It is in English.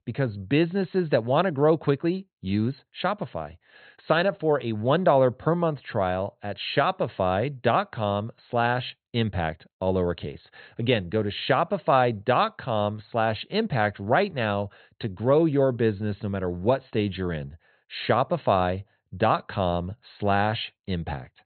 because businesses that want to grow quickly use shopify sign up for a $1 per month trial at shopify.com slash Impact, all lowercase. Again, go to Shopify.com slash impact right now to grow your business no matter what stage you're in. Shopify.com slash impact.